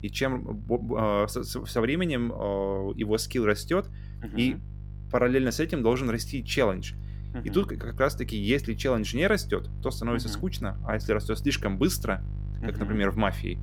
И чем со временем его скилл растет, uh-huh. и параллельно с этим должен расти челлендж. Uh-huh. И тут как раз таки, если челлендж не растет, то становится uh-huh. скучно, а если растет слишком быстро, как, uh-huh. например, в «Мафии»,